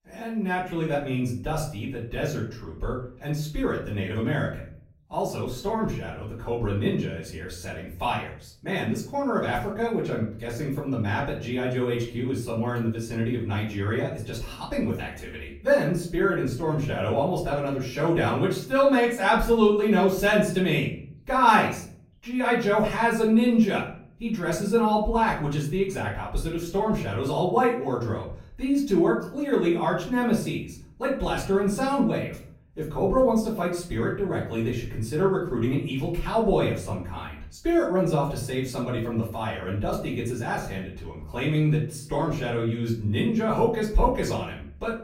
And naturally, that means Dusty, the desert trooper, and Spirit, the Native American. Also, Storm Shadow, the Cobra Ninja, is here setting fires. Man, this corner of Africa, which I'm guessing from the map at G.I. Joe HQ is somewhere in the vicinity of Nigeria, is just hopping with activity. Then, Spirit and Storm Shadow almost have another showdown, which still makes absolutely no sense to me. Guys, G.I. Joe has a ninja. He dresses in all black, which is the exact opposite of Storm Shadow's all white wardrobe. These two are clearly arch nemeses, like Blaster and Soundwave. If Cobra wants to fight Spirit directly, they should consider recruiting an evil cowboy of some kind. Spirit runs off to save somebody from the fire, and Dusty gets his ass handed to him, claiming that Storm Shadow used ninja hocus pocus on him. But